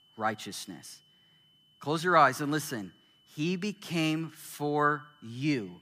righteousness. Close your eyes and listen. He became for you